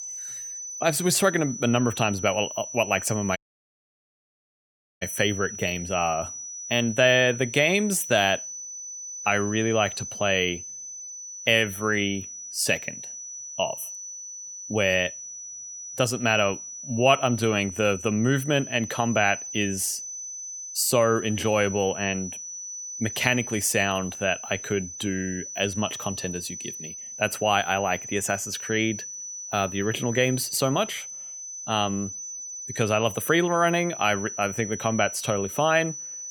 i' we've spoken a number of times about what what like some of my favorite games are. And they're the games that I really like to play every second of. Where it doesn't matter what I'm doing, the, the movement and combat is so enjoyable and mechanically sound that I could do as much content as you give me. That's why I like the Assassin's Creed, uh, the original games, so much. Um, because I love the free running, I, re- I think the combat's totally fine.